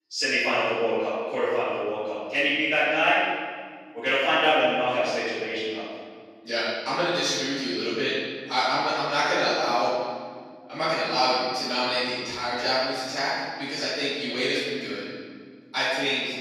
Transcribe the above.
final of a World Cup, a quarter final of a World Cup? Can he be that guy? We're going to find out in the knockout stage of the Asian Cup. Yeah, I'm going to disagree with you a little bit. I, I'm I'm not going to allow. I'm not going to allow you to nominate the entire Japanese attack because I think Ueda's been good, I think